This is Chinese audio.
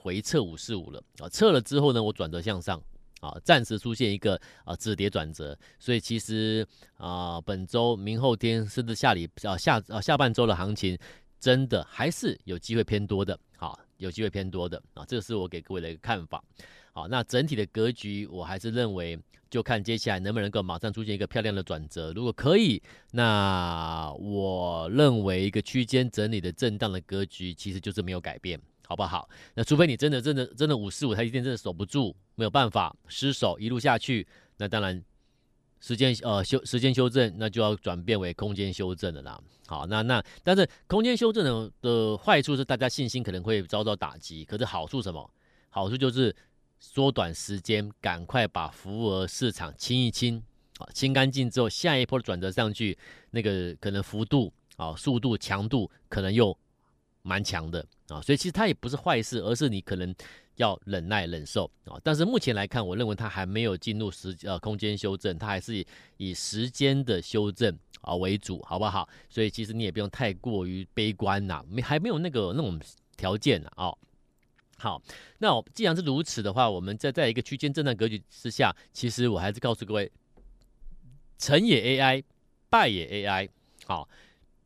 回撤五十五了啊，撤了之后呢，我转折向上。啊，暂时出现一个啊止跌转折，所以其实啊，本周、明后天甚至、啊、下里啊下啊下半周的行情，真的还是有机会偏多的，好、啊，有机会偏多的啊，这是我给各位的一个看法。好，那整体的格局，我还是认为就看接下来能不能够马上出现一个漂亮的转折，如果可以，那我认为一个区间整理的震荡的格局，其实就是没有改变。好不好？那除非你真的、真的、真的五四五台一线真的守不住，没有办法失守，一路下去，那当然时间呃修时间修正，那就要转变为空间修正的啦。好，那那但是空间修正的的坏处是，大家信心可能会遭到打击。可是好处什么？好处就是缩短时间，赶快把服务和市场清一清，啊，清干净之后，下一波的转折上去，那个可能幅度啊、速度、强度可能又。蛮强的啊，所以其实它也不是坏事，而是你可能要忍耐忍受啊。但是目前来看，我认为它还没有进入时呃、啊、空间修正，它还是以,以时间的修正啊为主，好不好？所以其实你也不用太过于悲观呐、啊，没还没有那个那种条件啊,啊。好，那既然是如此的话，我们在在一个区间震荡格局之下，其实我还是告诉各位，成也 AI，败也 AI，好。